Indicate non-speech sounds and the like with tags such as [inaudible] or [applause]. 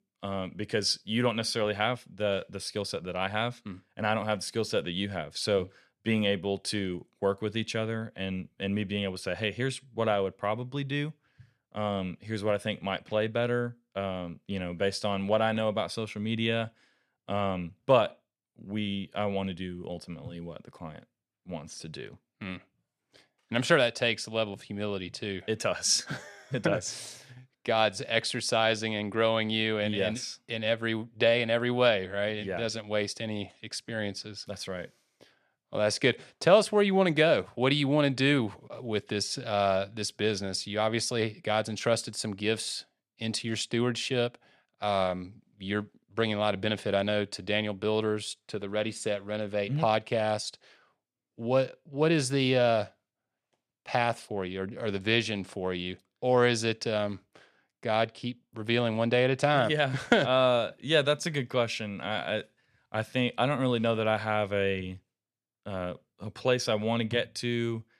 because you don't necessarily have the, the skill set that I have, mm. and I don't have the skill set that you have. So being able to work with each other and, and me being able to say, Hey, here's what I would probably do. Um, here's what I think might play better, um, you know, based on what I know about social media. Um, but we, I want to do ultimately what the client wants to do. Mm. And I'm sure that takes a level of humility too. It does. [laughs] it does. [laughs] God's exercising and growing you and in, yes. in, in every day in every way, right? It yeah. doesn't waste any experiences. That's right. Well, that's good. Tell us where you want to go. What do you want to do with this uh, this business? You obviously God's entrusted some gifts into your stewardship. Um, you're bringing a lot of benefit, I know, to Daniel Builders, to the Ready Set Renovate mm-hmm. podcast. What What is the uh, path for you, or, or the vision for you, or is it um, God keep revealing one day at a time? Yeah, [laughs] uh, yeah, that's a good question. I, I I think I don't really know that I have a uh, a place I want to get to.